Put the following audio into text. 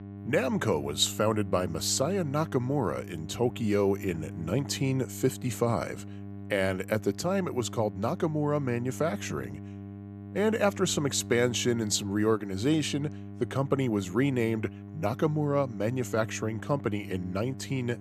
Namco was founded by Masaya Nakamura in Tokyo in 1955, and at the time it was called Nakamura Manufacturing. And after some expansion and some reorganization, the company was renamed Nakamura Manufacturing Company in